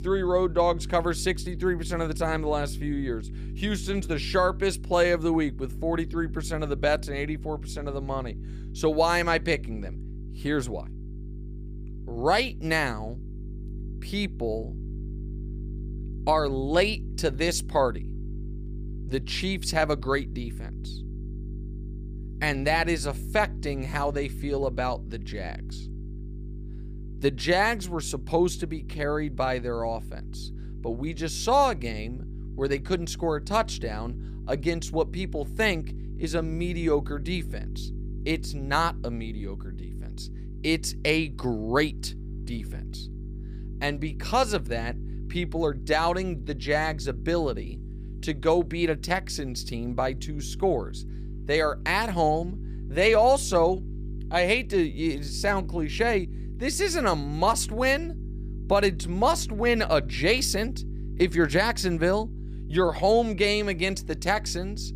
three, Road Dogs cover 63% of the time in the last few years. Houston's the sharpest play of the week with 43% of the bets and 84% of the money. So, why am I picking them? Here's why. Right now, people are late to this party. The Chiefs have a great defense. And that is affecting how they feel about the Jags. The Jags were supposed to be carried by their offense, but we just saw a game where they couldn't score a touchdown against what people think is a mediocre defense. It's not a mediocre defense, it's a great defense. And because of that, people are doubting the Jags' ability to go beat a Texans team by two scores they are at home they also i hate to sound cliche this isn't a must win but it's must win adjacent if you're jacksonville your home game against the texans